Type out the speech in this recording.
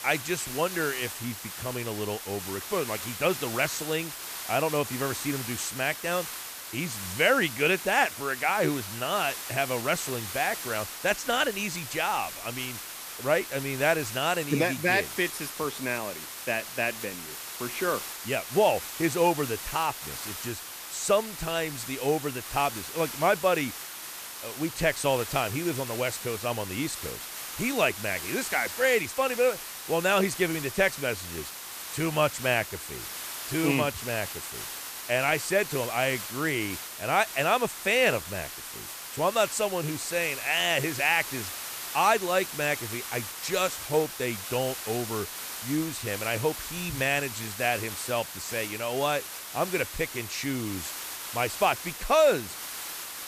I just wonder if he's becoming a little overexposed. Like he does the wrestling. I don't know if you've ever seen him do Smackdown He's very good at that. For a guy who does not have a wrestling background, that's not an easy job. I mean, right? I mean, that is not an that, easy that gig. That fits his personality, that that venue, for sure. Yeah. Well, his over-the-topness. It's just sometimes the over-the-topness. Like, my buddy, uh, we text all the time. He lives on the West Coast. I'm on the East Coast. He liked McAfee. This guy's great. He's funny. but Well, now he's giving me the text messages. Too much McAfee. Too mm. much McAfee. And I said to him, I agree and I, and I'm a fan of McAfee. So I'm not someone who's saying, ah, eh, his act is, I like McAfee. I just hope they don't overuse him. And I hope he manages that himself to say, you know what? I'm gonna pick and choose my spots because